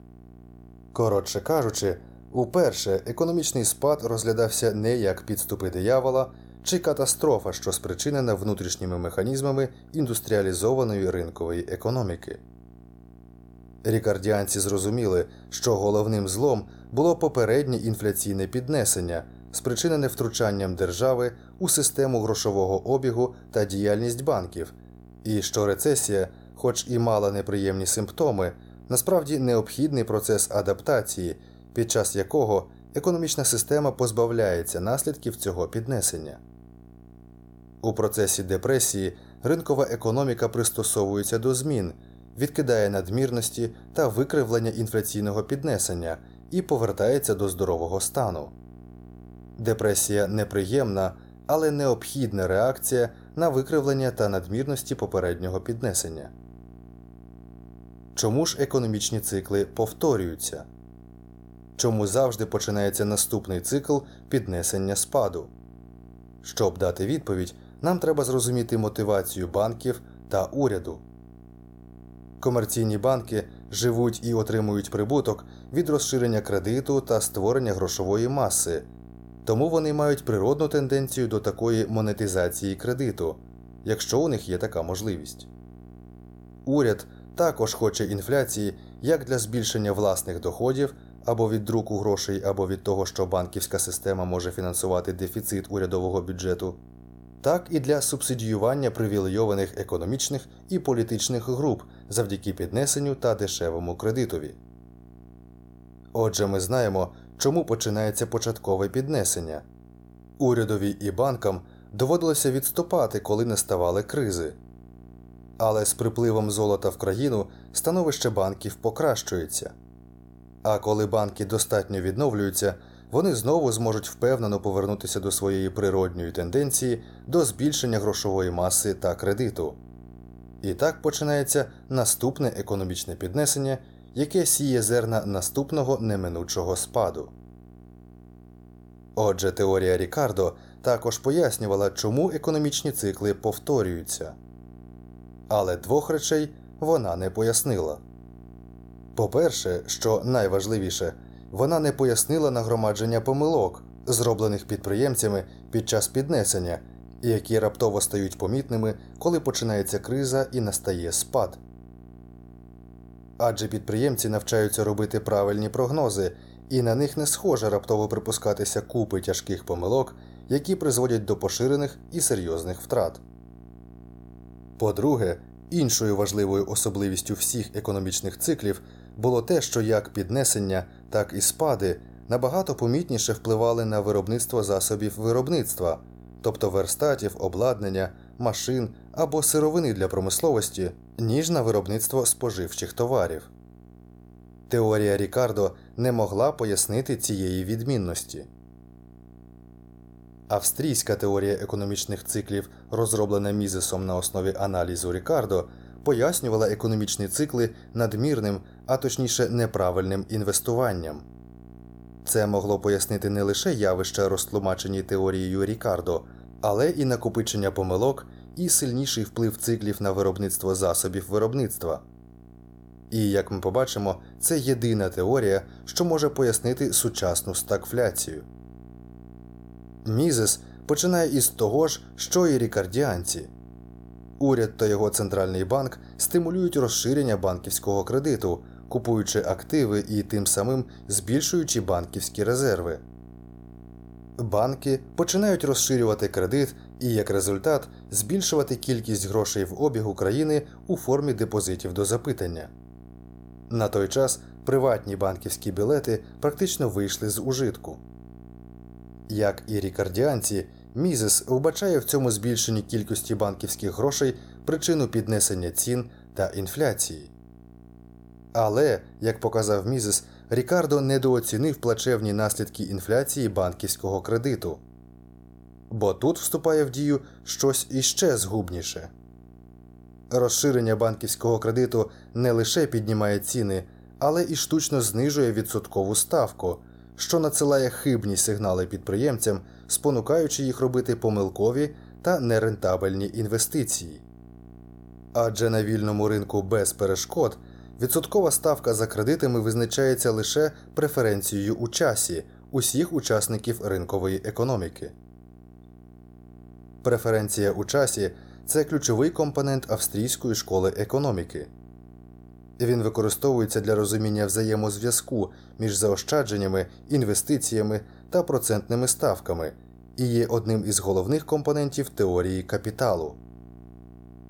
Коротше кажучи. Уперше економічний спад розглядався не як підступи диявола чи катастрофа, що спричинена внутрішніми механізмами індустріалізованої ринкової економіки. Рікардіанці зрозуміли, що головним злом було попереднє інфляційне піднесення, спричинене втручанням держави у систему грошового обігу та діяльність банків, і що рецесія, хоч і мала неприємні симптоми, насправді необхідний процес адаптації. Під час якого економічна система позбавляється наслідків цього піднесення. У процесі депресії ринкова економіка пристосовується до змін, відкидає надмірності та викривлення інфляційного піднесення і повертається до здорового стану. Депресія неприємна, але необхідна реакція на викривлення та надмірності попереднього піднесення, чому ж економічні цикли повторюються? Чому завжди починається наступний цикл піднесення спаду. Щоб дати відповідь, нам треба зрозуміти мотивацію банків та уряду. Комерційні банки живуть і отримують прибуток від розширення кредиту та створення грошової маси, тому вони мають природну тенденцію до такої монетизації кредиту, якщо у них є така можливість. Уряд також хоче інфляції як для збільшення власних доходів. Або від друку грошей, або від того, що банківська система може фінансувати дефіцит урядового бюджету, так і для субсидіювання привілейованих економічних і політичних груп завдяки піднесенню та дешевому кредитові. Отже ми знаємо, чому починається початкове піднесення. Урядові і банкам доводилося відступати, коли не ставали кризи. Але з припливом золота в країну становище банків покращується. А коли банки достатньо відновлюються, вони знову зможуть впевнено повернутися до своєї природньої тенденції до збільшення грошової маси та кредиту. І так починається наступне економічне піднесення, яке сіє зерна наступного неминучого спаду. Отже теорія Рікардо також пояснювала, чому економічні цикли повторюються, але двох речей вона не пояснила. По-перше, що найважливіше, вона не пояснила нагромадження помилок, зроблених підприємцями під час піднесення, які раптово стають помітними, коли починається криза і настає спад. Адже підприємці навчаються робити правильні прогнози, і на них не схоже раптово припускатися купи тяжких помилок, які призводять до поширених і серйозних втрат. По друге, іншою важливою особливістю всіх економічних циклів. Було те, що як піднесення, так і спади набагато помітніше впливали на виробництво засобів виробництва, тобто верстатів, обладнання, машин або сировини для промисловості, ніж на виробництво споживчих товарів. Теорія Рікардо не могла пояснити цієї відмінності. Австрійська теорія економічних циклів, розроблена Мізесом на основі аналізу Рікардо, пояснювала економічні цикли надмірним. А точніше неправильним інвестуванням. Це могло пояснити не лише явище, розтлумачені теорією Рікардо, але і накопичення помилок, і сильніший вплив циклів на виробництво засобів виробництва. І, як ми побачимо, це єдина теорія, що може пояснити сучасну стагфляцію. Мізес починає із того ж, що і рікардіанці. Уряд та його центральний банк стимулюють розширення банківського кредиту. Купуючи активи і тим самим збільшуючи банківські резерви, банки починають розширювати кредит і, як результат, збільшувати кількість грошей в обіг України у формі депозитів до запитання. На той час приватні банківські білети практично вийшли з ужитку. Як і рікардіанці, Мізис вбачає в цьому збільшенні кількості банківських грошей причину піднесення цін та інфляції. Але, як показав Мізес, Рікардо недооцінив плачевні наслідки інфляції банківського кредиту. Бо тут вступає в дію щось іще згубніше. Розширення банківського кредиту не лише піднімає ціни, але і штучно знижує відсоткову ставку, що надсилає хибні сигнали підприємцям, спонукаючи їх робити помилкові та нерентабельні інвестиції. Адже на вільному ринку без перешкод. Відсоткова ставка за кредитами визначається лише преференцією у часі усіх учасників ринкової економіки. Преференція у часі це ключовий компонент австрійської школи економіки, він використовується для розуміння взаємозв'язку між заощадженнями, інвестиціями та процентними ставками і є одним із головних компонентів теорії капіталу.